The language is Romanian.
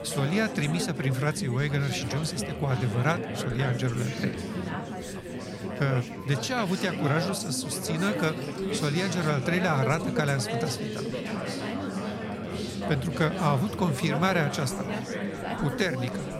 Solia trimisă prin frații Wegener și Jones este cu adevărat Solia Îngerului al iii De ce a avut ea curajul să susțină că Solia Îngerului al iii arată calea în Sfânta Sfintelor? Pentru că a avut confirmarea aceasta puternică